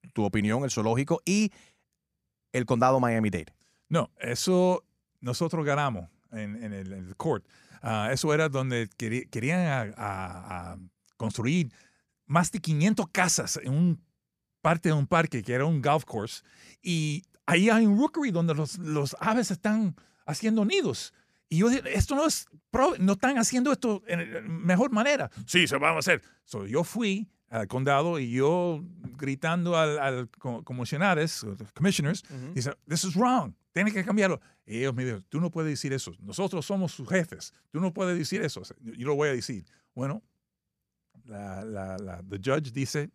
tu opinión, el zoológico, y el condado Miami Dade. No, eso nosotros ganamos en, en, el, en el court. Uh, eso era donde querían a, a, a construir más de 500 casas en un parte de un parque que era un golf course. Y ahí hay un rookery donde los, los aves están haciendo nidos. Y yo dije, esto no es, prob- no están haciendo esto en la mejor manera. Sí, se van a hacer. So yo fui al condado y yo gritando al, al comisionares, commissioners, uh -huh. dice, this is wrong, tienen que cambiarlo. Y ellos me dijeron, tú no puedes decir eso, nosotros somos sus jefes, tú no puedes decir eso, yo sea, lo voy a decir. Bueno, la, la, la, el judge dice,